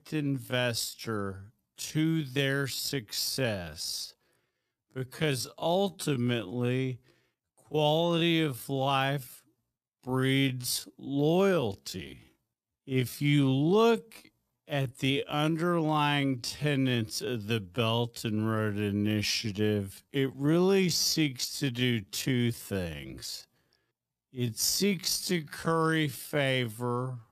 investor to their success because ultimately, quality of life breeds loyalty. If you look at the underlying tenets of the Belt and Road Initiative, it really seeks to do two things. It seeks to curry favor